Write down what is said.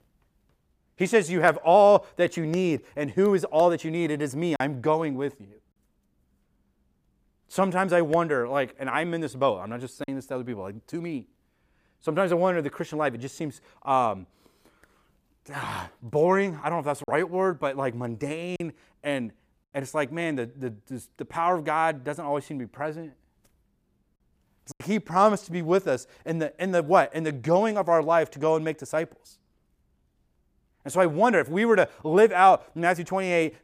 he says you have all that you need and who is all that you need it is me i'm going with you sometimes i wonder like and i'm in this boat i'm not just saying this to other people like to me sometimes i wonder the christian life it just seems um, ah, boring i don't know if that's the right word but like mundane and, and it's like man the, the, the power of god doesn't always seem to be present it's like he promised to be with us in the in the what in the going of our life to go and make disciples and so I wonder if we were to live out Matthew 28,